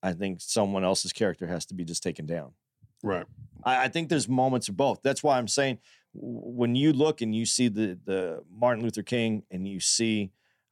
I think someone else's character has to be just taken down. Right. I, I think there's moments of both. That's why I'm saying when you look and you see the, the Martin Luther King and you see